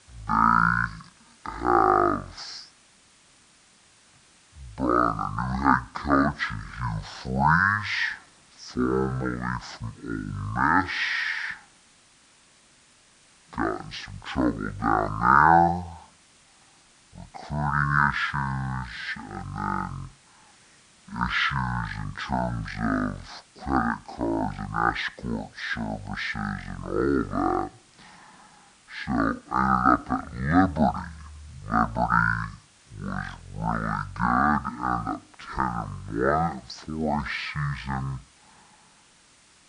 They have brought in a new head coach in Hugh Freeze, formerly from Ole Miss, got in some trouble down there, recruiting issues, and then issues in terms of credit cards and escort services and all that so ended up at liberty liberty was really good ended up 10 and 1 for a season